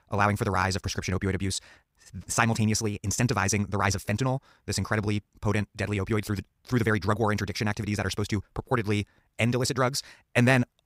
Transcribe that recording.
allowing for the rise of prescription opioid abuse simultaneously incentivizing the rise of fentanyl this incredibly potent deadly opioid through the through the very drug war interdiction activities that are supposed to purportedly end illicit drugs and then